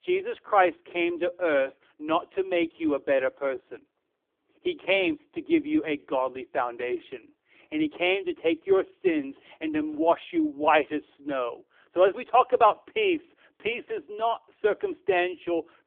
Jesus Christ came to earth not to make you a better person he came to give you a godly foundation. And he came to take your sins and to wash you white as snow. So, as we talk about peace, peace is not circumstantial.